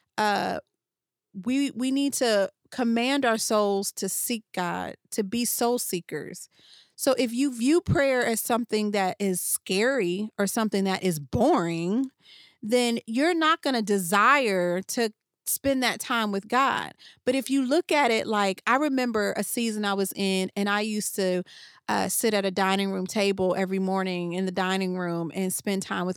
uh we we need to Command our souls to seek God, to be soul seekers. So if you view prayer as something that is scary or something that is boring, then you're not going to desire to spend that time with God. But if you look at it like I remember a season I was in, and I used to uh, sit at a dining room table every morning in the dining room and spend time